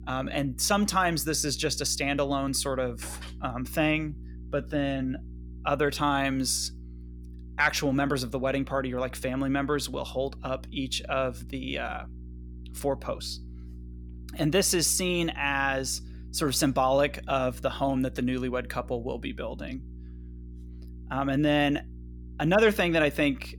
and sometimes this is just a standalone sort of um, thing but then other times actual members of the wedding party or like family members will hold up each of the uh, four posts and this is seen as Sort of symbolic of the home that the newlywed couple will be building, um, and then another thing that I think